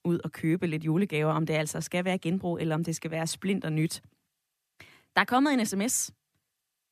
ud og købe lidt julegaver, om det altså skal være genbrug, eller om det skal være splint og nyt. Der er kommet en sms.